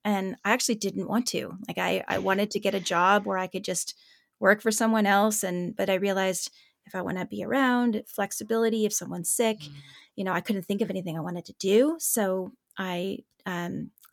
And I actually didn't want to. Like, I I wanted to get a job where I could just work for someone else. And but I realized if I want to be around flexibility, if someone's sick, mm-hmm. you know, I couldn't think of anything I wanted to do. So. I um,